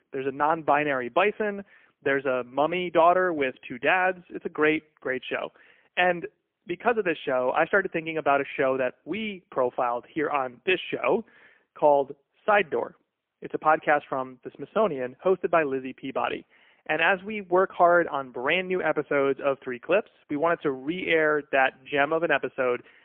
There's a non binary bison. There's a mummy daughter with two dads. It's a great, great show. And because of this show, I started thinking about a show that we profiled here on this show called Side Door. It's a podcast from the Smithsonian, hosted by Lizzie Peabody. And as we work hard on brand new episodes of Three Clips, we wanted to re air that gem of an episode,